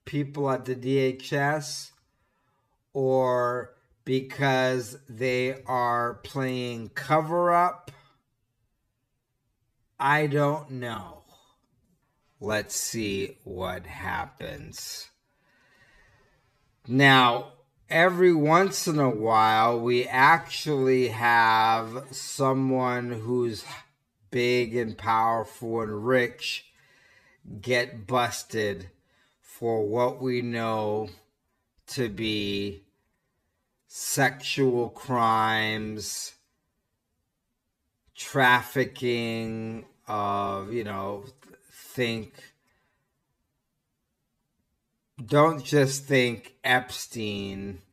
people at the dhs or because they are playing cover up? I don't know. Let's see what happens. Now, every once in a while, we actually have someone who's big and powerful and rich get busted for what we know to be sexual crimes, trafficking of, you know, think, don't just think Epstein